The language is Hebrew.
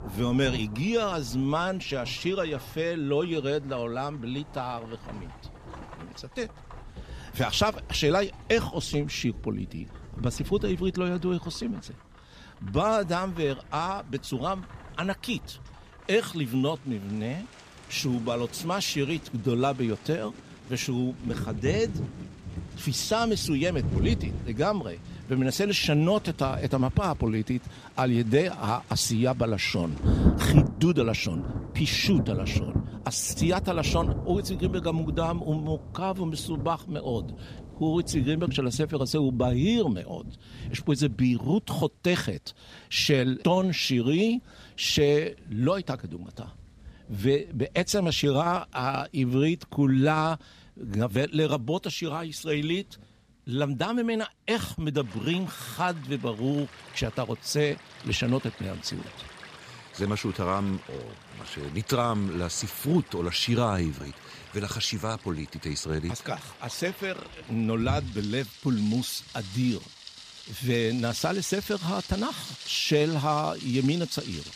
ואומר, הגיע הזמן שהשיר היפה לא ירד לעולם בלי טהר וחנית. אני מצטט. ועכשיו, השאלה היא איך עושים שיר פוליטי. בספרות העברית לא ידעו איך עושים את זה. בא אדם והראה בצורה ענקית. איך לבנות מבנה שהוא בעל עוצמה שירית גדולה ביותר ושהוא מחדד תפיסה מסוימת פוליטית לגמרי ומנסה לשנות את המפה הפוליטית על ידי העשייה בלשון, חידוד הלשון, פישוט הלשון, עשיית הלשון, אורי צביק ריבר גם הוא מורכב ומסובך מאוד. אורי גרינברג של הספר הזה הוא בהיר מאוד. יש פה איזו בהירות חותכת של טון שירי שלא הייתה כדוגמתה. ובעצם השירה העברית כולה, לרבות השירה הישראלית, למדה ממנה איך מדברים חד וברור כשאתה רוצה לשנות את פני המציאות. זה מה שהוא תרם, או מה שנתרם, לספרות או לשירה העברית ולחשיבה הפוליטית הישראלית. אז כך, הספר נולד בלב פולמוס אדיר, ונעשה לספר התנ״ך של הימין הצעיר.